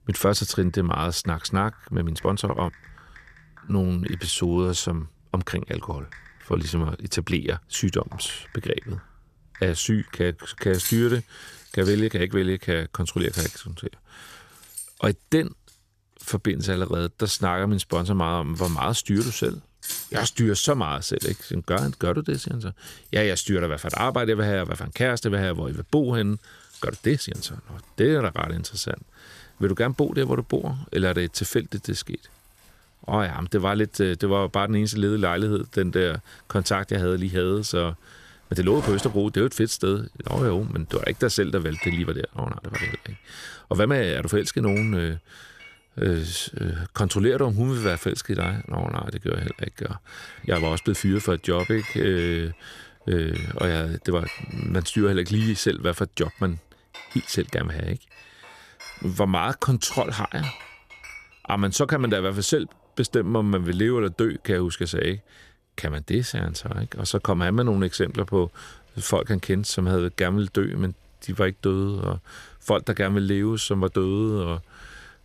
mit første trin, det er meget snak-snak med mine sponsor om nogle episoder som omkring alkohol, for ligesom at etablere sygdomsbegrebet er jeg syg, kan jeg, kan jeg, styre det, kan jeg vælge, kan jeg ikke vælge, kan jeg kontrollere, kan jeg ikke kontrollere. Og i den forbindelse allerede, der snakker min sponsor meget om, hvor meget styrer du selv? Jeg styrer så meget selv, ikke? Så gør, gør du det, siger han så. Ja, jeg styrer dig, hvad for et arbejde jeg vil have, og hvad for en kæreste jeg vil have, hvor jeg vil bo henne. Gør du det, siger han så. Nå, det er da ret interessant. Vil du gerne bo der, hvor du bor, eller er det tilfældigt, det er sket? Åh oh, ja, men det var, lidt, det var bare den eneste ledige lejlighed, den der kontakt, jeg havde lige havde, så men det lå på Østerbro, det er jo et fedt sted. Nå jo, men du var ikke der selv, der valgte det lige var der. Nå nej, det var det heller ikke. Og hvad med, er du forelsket i nogen? Øh, øh, øh, kontrollerer du, om hun vil være forelsket i dig? Nå nej, det gør jeg heller ikke. Jeg var også blevet fyret for et job, ikke? Øh, øh, og jeg, det var, man styrer heller ikke lige selv, hvad for et job man helt selv gerne vil have, ikke? Hvor meget kontrol har jeg? Arh, så kan man da i hvert fald selv bestemme, om man vil leve eller dø, kan jeg huske at sige, ikke? kan man det, sagde han så. Ikke? Og så kom han med nogle eksempler på folk, han kendte, som havde gerne dø, men de var ikke døde. Og folk, der gerne ville leve, som var døde. Og